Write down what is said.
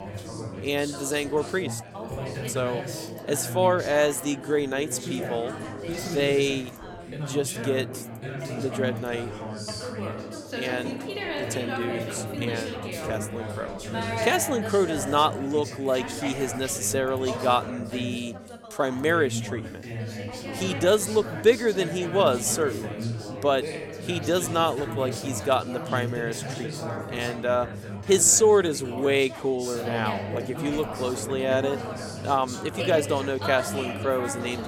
and the Zangor priest. So as far as the Grey Knights people. They just get the Dread Knight and the ten dudes and Castling Crow. Castling Crow does not look like he has necessarily gotten the primaris treatment. He does look bigger than he was, certainly, but he does not look like he's gotten the primaris treatment. And uh, his sword is way cooler now. Like if you look closely at it. Um, if you guys don't know, and Crow is a named